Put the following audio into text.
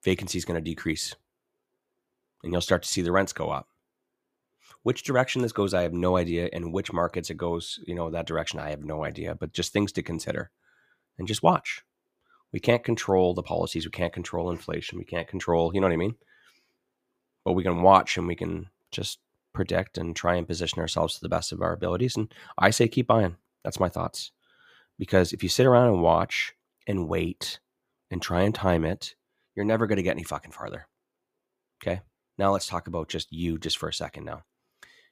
Vacancy is going to decrease. And you'll start to see the rents go up. Which direction this goes, I have no idea. And which markets it goes, you know, that direction, I have no idea. But just things to consider. And just watch. We can't control the policies. We can't control inflation. We can't control, you know what I mean? But we can watch and we can just predict and try and position ourselves to the best of our abilities. And I say keep buying. That's my thoughts. Because if you sit around and watch and wait and try and time it. You're never gonna get any fucking farther. Okay? Now let's talk about just you just for a second now.